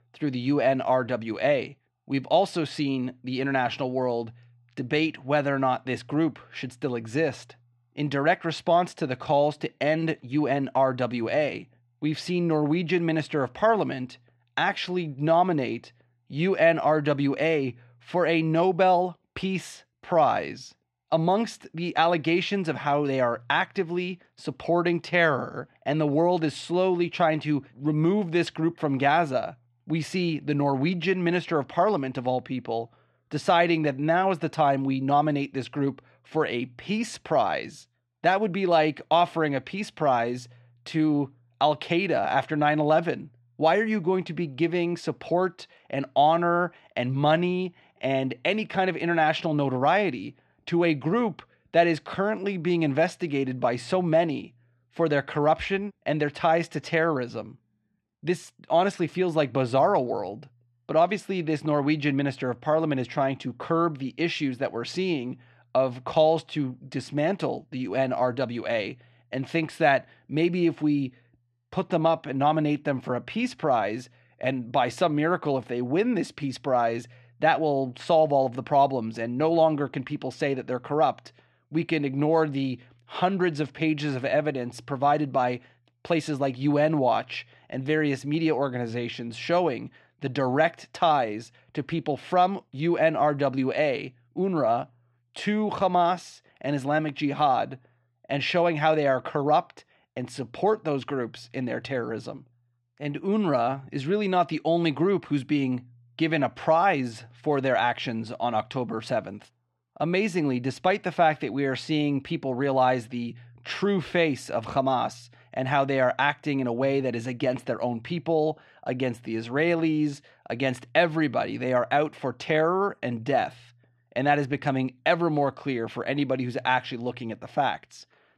through the UNRWA. We've also seen the international world debate whether or not this group should still exist. In direct response to the calls to end UNRWA, we've seen Norwegian Minister of Parliament actually nominate UNRWA for a Nobel Peace Prize. Amongst the allegations of how they are actively supporting terror and the world is slowly trying to remove this group from Gaza, we see the Norwegian Minister of Parliament of all people deciding that now is the time we nominate this group for a peace prize. That would be like offering a peace prize to Al Qaeda after 9 11. Why are you going to be giving support and honor and money and any kind of international notoriety to a group that is currently being investigated by so many for their corruption and their ties to terrorism? this honestly feels like bizarro world but obviously this norwegian minister of parliament is trying to curb the issues that we're seeing of calls to dismantle the unrwa and thinks that maybe if we put them up and nominate them for a peace prize and by some miracle if they win this peace prize that will solve all of the problems and no longer can people say that they're corrupt we can ignore the hundreds of pages of evidence provided by Places like UN Watch and various media organizations showing the direct ties to people from UNRWA, UNRWA, to Hamas and Islamic Jihad, and showing how they are corrupt and support those groups in their terrorism. And UNRWA is really not the only group who's being given a prize for their actions on October 7th. Amazingly, despite the fact that we are seeing people realize the true face of Hamas and how they are acting in a way that is against their own people, against the Israelis, against everybody. They are out for terror and death. And that is becoming ever more clear for anybody who's actually looking at the facts.